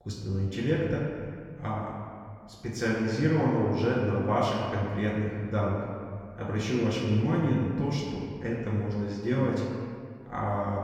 интеллекта специализированно уже на ваших конкретных данных. Обращу ваше внимание на то, что это можно